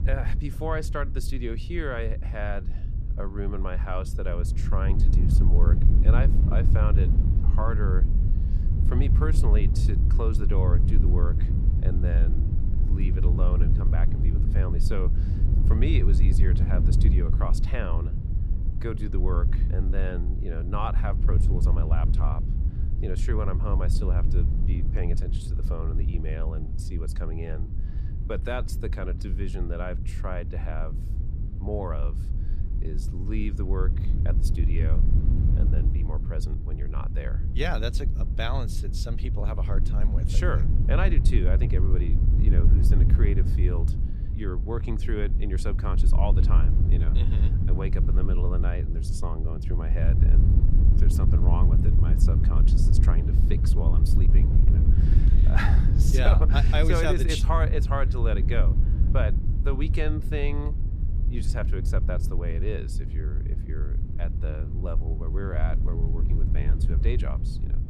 uh, before i started the studio here i had a room in my house that i was trying to do some work and I've, i found it harder for me personally to close the door do the work and then leave it alone and come back and be with the family so for me it was easier to have the studio across town go do the work and then you know not have pro tools on my laptop You know, sure, when I'm home, I still have to be paying attention to the phone and the email and see what's coming in. But that's the kind of division that I've tried to have more of is leave the work at the studio and then be more present when you're not there. Yeah, that's a a balance that some people have a hard time with. Sure. And I do too. I think everybody, you know, who's in a creative field, you're working through it in your subconscious all the time. You know, Mm -hmm. I wake up in the middle of the night and there's a song going through my head and. There's something wrong with it my subconscious is trying to fix while I'm sleeping, you know it's hard it's hard to let it go, but the weekend thing, you just have to accept that's the way it is if you're if you're at the level where we're at, where we're working with bands who have day jobs, you know